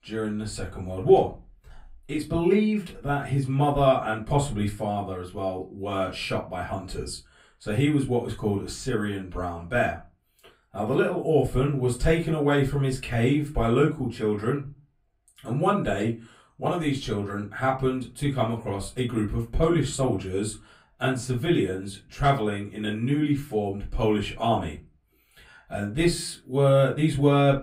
during the Second World War. It's believed that his mother and possibly father as well were shot by hunters. So he was what was called a Syrian brown bear. Now the little orphan was taken away from his cave by local children and one day one of these children happened to come across a group of Polish soldiers and civilians travelling in a newly formed Polish army. Uh, this were these were